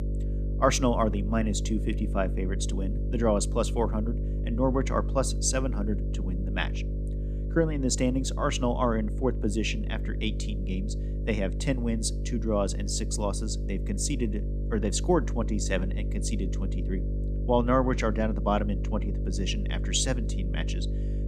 arsenal are the minus 255 favorites to win the draw is plus 400 and norwich are plus 700 to win the match currently in the standings arsenal are in fourth position after 18 games they have 10 wins 2 draws and 6 losses they've conceded or they've scored 27 and conceded 23 while norwich are down at the bottom in 20th position after 17 matches